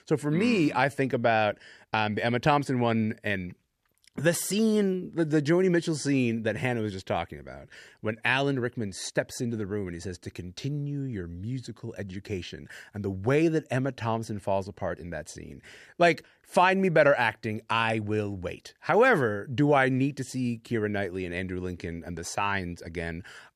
So for mm. me, I think about um, the Emma Thompson one and the scene the, the Joni mitchell scene that hannah was just talking about when alan rickman steps into the room and he says to continue your musical education and the way that emma thompson falls apart in that scene like find me better acting i will wait however do i need to see kira knightley and andrew lincoln and the signs again